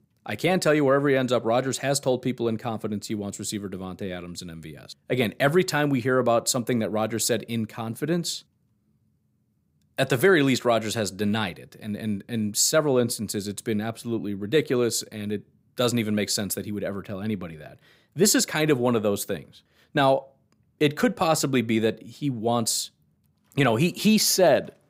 i can tell you wherever he ends up rogers has told people in confidence he wants receiver devonte adams and mvs again every time we hear about something that rogers said in confidence at the very least, Rogers has denied it. And in and, and several instances, it's been absolutely ridiculous, and it doesn't even make sense that he would ever tell anybody that. This is kind of one of those things. Now, it could possibly be that he wants, you know, he, he said,